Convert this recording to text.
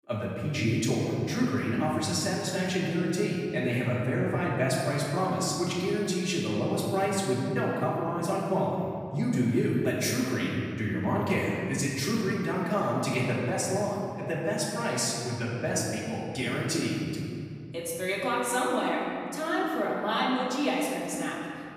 of the PGA Tour. True green offers a satisfaction guarantee, and they have a verified best price promise, which guarantees you the lowest price with no compromise on quality. You do you. Let TrueGreen do your lawn care. Visit truegreen.com to get the best lawn at the best price with the best people guaranteed. It's three o'clock somewhere. Time for a My Mochi Ice Cream snack.